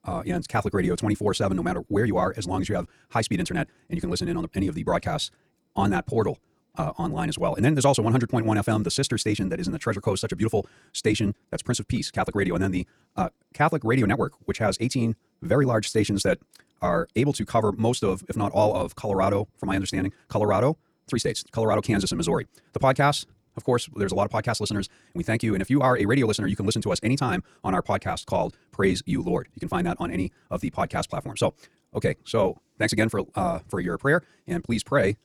in uh, Catholic Radio 24-7, no matter where you are, as long as you have high-speed internet, and you can listen in on the, any of the broadcasts. On that portal uh, online as well. And then there's also 100.1 FM, the sister station that is in the Treasure Coast, such a beautiful station that's Prince of Peace Catholic Radio. And then the uh, Catholic Radio Network, which has 18 very large stations that are able to cover most of, if not all of Colorado, from my understanding, Colorado, three states Colorado, Kansas, and Missouri the podcast of course there's a lot of podcast listeners and we thank you and if you are a radio listener you can listen to us anytime on our podcast called praise you lord you can find that on any of the podcast platforms so okay so thanks again for uh, for your prayer and please pray